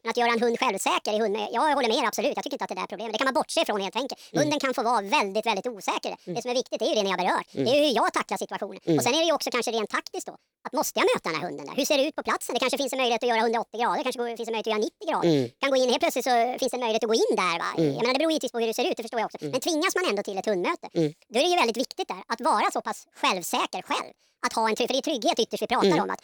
Men att göra en hund självsäker, jag håller med er absolut, jag tycker inte att det där är problemet. Det kan man bortse ifrån helt enkelt. Mm. Hunden kan få vara väldigt, väldigt osäker. Det. Mm. det som är viktigt det är ju det ni har berört. Mm. Det är ju hur jag tacklar situationen. Mm. Och sen är det ju också kanske rent taktiskt då. Att Måste jag möta den här hunden? där? Hur ser det ut på platsen? Det kanske finns en möjlighet att göra 180 grader, det kanske finns en möjlighet att göra 90 grader. Mm. Kan gå in, Helt plötsligt så finns det en möjlighet att gå in där. Va? Mm. Jag menar, det beror givetvis på hur det ser ut, det förstår jag också. Mm. Men tvingas man ändå till ett hundmöte, mm. då är det ju väldigt viktigt där att vara så pass självsäker själv att ha en trygghet, för det är ju trygghet ytterst vi pratar mm. om. Va? Att